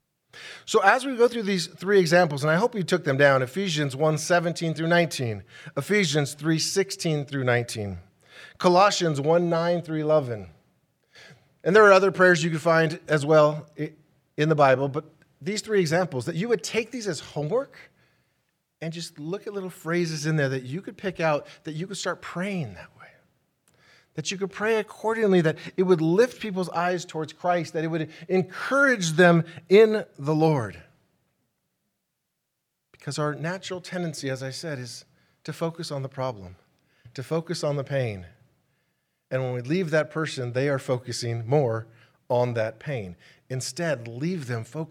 so as we go through these three examples and i hope you took them down ephesians 1 17 through 19 ephesians 3 16 through 19 colossians 1 9 through 11 and there are other prayers you could find as well in the bible but these three examples that you would take these as homework and just look at little phrases in there that you could pick out that you could start praying that way. That you could pray accordingly, that it would lift people's eyes towards Christ, that it would encourage them in the Lord. Because our natural tendency, as I said, is to focus on the problem, to focus on the pain. And when we leave that person, they are focusing more on that pain. Instead, leave them